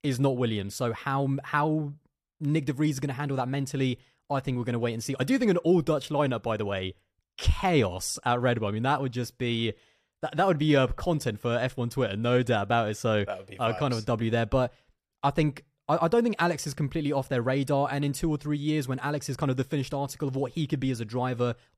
is not williams so how how Nick de Vries is going to handle that mentally i think we're going to wait and see i do think an all dutch lineup by the way chaos at red bull i mean that would just be that, that would be uh, content for f1 twitter no doubt about it so that would be uh, kind of a w there but i think I don't think Alex is completely off their radar, and in two or three years, when Alex is kind of the finished article of what he could be as a driver,